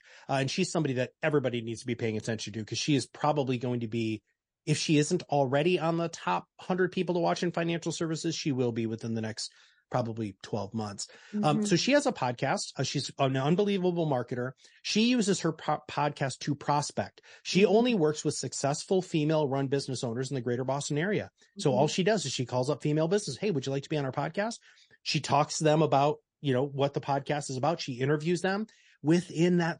uh, and she's somebody that everybody needs to be paying attention to because she is probably going to be, if she isn't already on the top 100 people to watch in financial services, she will be within the next probably 12 months mm-hmm. um, so she has a podcast uh, she's an unbelievable marketer she uses her po- podcast to prospect she mm-hmm. only works with successful female run business owners in the greater boston area mm-hmm. so all she does is she calls up female business hey would you like to be on our podcast she talks to them about you know what the podcast is about she interviews them within that